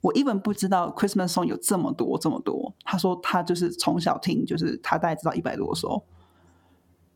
我一文不知道 Christmas song 有这么多这么多。他说他就是从小听，就是他大概知道一百多首